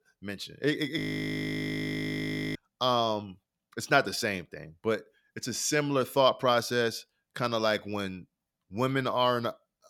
mention it, it, it um it's not the same thing but it's a similar thought process kind of like when women are in